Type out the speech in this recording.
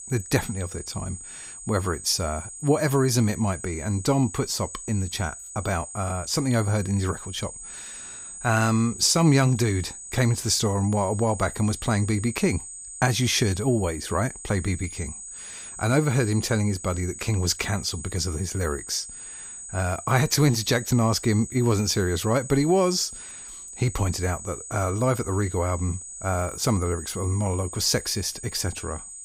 They're definitely of their time, whether it's uh, whatever ism it might be. And Dom puts up in the chat about uh, something I've overheard in his record shop. Um, Some young dude came into the store a while, a while back and was playing BB King, as you should always, right? Play BB King. And overheard him telling his buddy that King was cancelled because of his lyrics. Uh, i had to interject and ask him he wasn't serious right but he was he pointed out that uh, live at the regal album uh, some of the lyrics were monologue were sexist etc